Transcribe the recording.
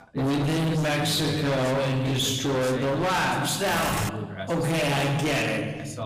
within mexico and destroy the labs now okay i get it